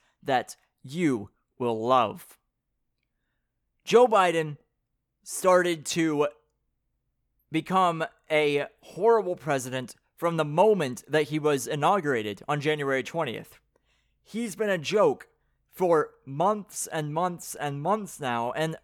that you will love. Joe Biden started to become a horrible president. From the moment that he was inaugurated on January 20th, he's been a joke for months and months and months now, and